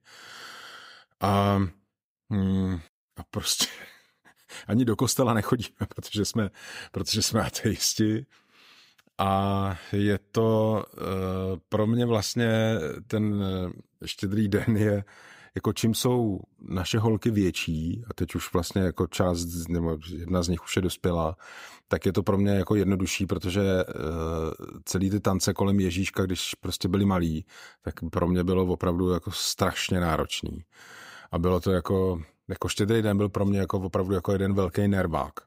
A, a prostě ani do kostela nechodíme, protože jsme, protože jsme ateisti. A je to uh, pro mě vlastně ten štědrý den je, jako čím jsou naše holky větší, a teď už vlastně jako část, nebo jedna z nich už je dospělá, tak je to pro mě jako jednodušší, protože uh, celý ty tance kolem Ježíška, když prostě byli malí, tak pro mě bylo opravdu jako strašně náročný. A bylo to jako, jako štědrý den byl pro mě jako opravdu jako jeden velký nervák.